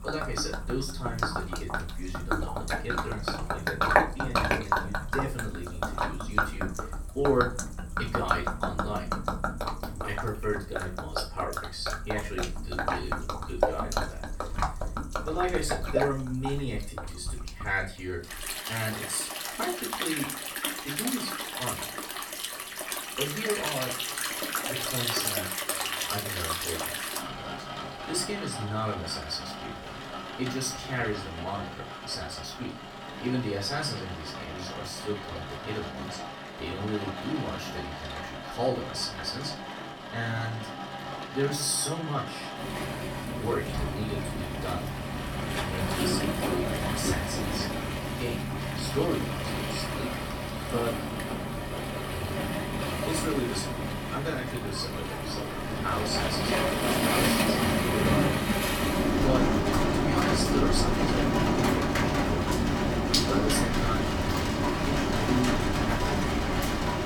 but like i said those times that you get confused you don't know how to get there and stuff like that could be annoying and you definitely need to use youtube or a guide online my preferred guide was Powerpicks. He actually did a really good guide on that. But, like I said, there are many activities to be had here, and it's practically the game is fun. But here are the points that I think are important to note this game is not an Assassin's Creed game it just carries the moniker assassin's creed even the assassins in these games are still called the hidden ones they don't really do much that you can actually call them assassins and there is so much work that needed to be done to make this a good assassin's creed game story wise mostly but it's really disappointing i'm going to actually do a separate episode on how assassin's creed is not assassin's creed anymore but to be honest, there are some things that I really appreciated, but at the same time, it really baffled me.